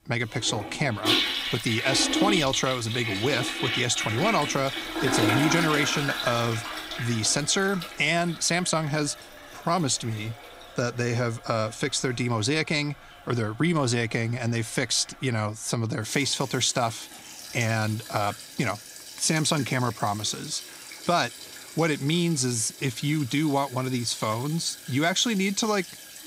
megapixel camera. With the S20 Ultra, it was a big whiff. With the S21 Ultra, it's a new generation of the sensor, and Samsung has promised me. That they have uh, fixed their demosaicing or their remosaicing, and they fixed you know some of their face filter stuff, and uh, you know Samsung camera promises. But what it means is, if you do want one of these phones, you actually need to like